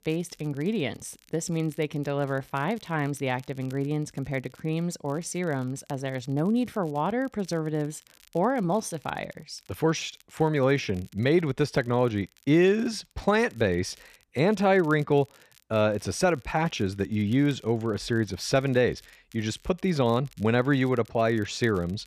based ingredients this means they can deliver five times the active ingredients compared to creams or serums as there is no need for water preservatives or emulsifiers. the first formulation made with this technology is plant-based anti-wrinkle. Uh, it's a set of patches that you use over a series of seven days you just put these on whenever you would apply your serums